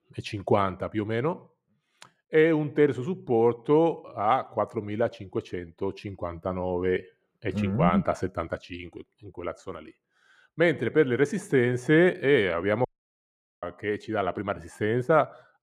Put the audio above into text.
e 50 più o meno e un terzo supporto a 4559 e 50, mm. 75 in quella zona lì mentre per le resistenze eh, abbiamo che ci dà la prima resistenza